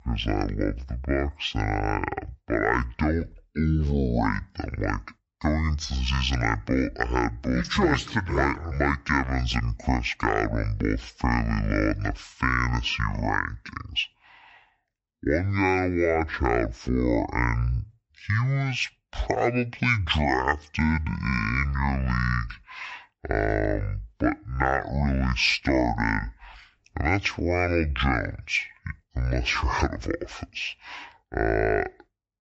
I love the Bucks and I, but I don't overrate them. Like going into the season, I both I had both Mike, Mike, Mike Evans and Chris Godwin both fairly low in the fantasy rankings. One guy to watch out for, and he was probably drafted in your league, um, but not really started. And that's Ronald Jones, unless you're out of office.